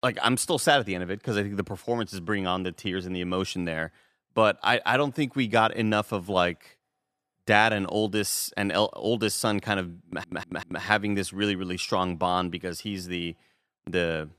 like i'm still sad at the end of it because i think the performance is bringing on the tears and the emotion there but i, I don't think we got enough of like dad and oldest and el- oldest son kind of having this really really strong bond because he's the the